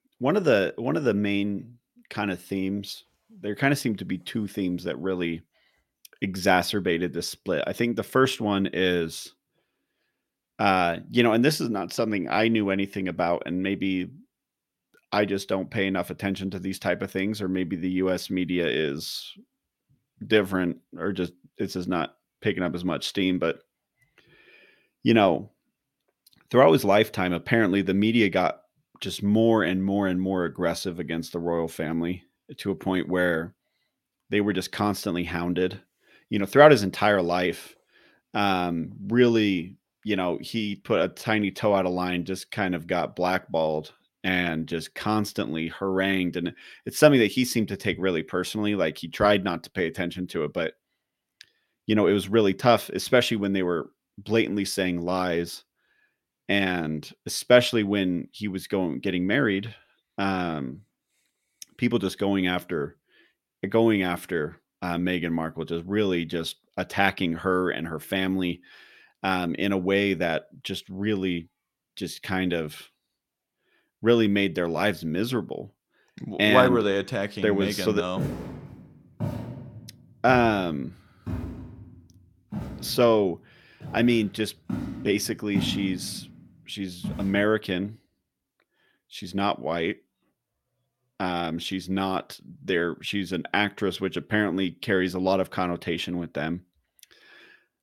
one of the one of the main kind of themes there kind of seemed to be two themes that really exacerbated the split i think the first one is uh you know and this is not something i knew anything about and maybe i just don't pay enough attention to these type of things or maybe the us media is different or just it's just not picking up as much steam but you know throughout his lifetime apparently the media got just more and more and more aggressive against the royal family to a point where they were just constantly hounded you know throughout his entire life um really you know he put a tiny toe out of line just kind of got blackballed and just constantly harangued and it's something that he seemed to take really personally like he tried not to pay attention to it but you know it was really tough especially when they were blatantly saying lies and especially when he was going getting married um people just going after going after uh, megan markle just really just attacking her and her family um, in a way that just really, just kind of, really made their lives miserable. Why and were they attacking Megan so though? Um, so, I mean, just basically, she's she's American. She's not white. Um, she's not there. She's an actress, which apparently carries a lot of connotation with them.